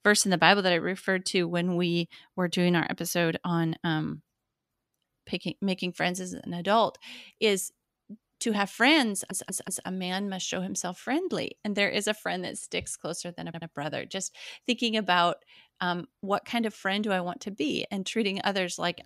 verse in the bible that i referred to when we were doing our episode on um Making friends as an adult is to have friends, a man must show himself friendly. And there is a friend that sticks closer than a brother. Just thinking about um, what kind of friend do I want to be and treating others like